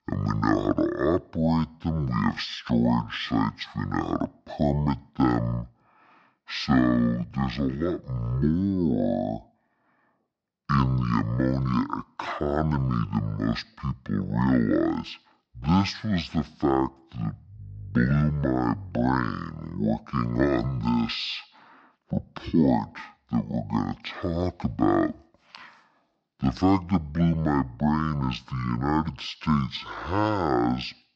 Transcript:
and we know how to operate them. We have storage sites, we know how to permit them. So there's a lot more in the ammonia economy than most people realize. This was the fact that blew my brain working on this report that we're going to talk about. The fact that blew my brain is the United States has